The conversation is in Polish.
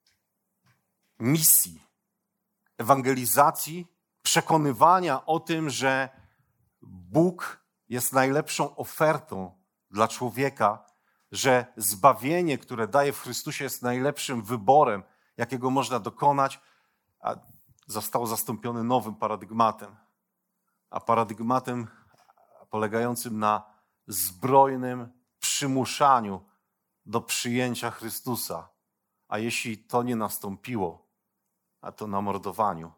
misji, ewangelizacji, przekonywania o tym, że Bóg jest najlepszą ofertą dla człowieka, że zbawienie, które daje w Chrystusie, jest najlepszym wyborem, jakiego można dokonać, został zastąpiony nowym paradygmatem. A paradygmatem polegającym na Zbrojnym przymuszaniu do przyjęcia Chrystusa, a jeśli to nie nastąpiło, a to na mordowaniu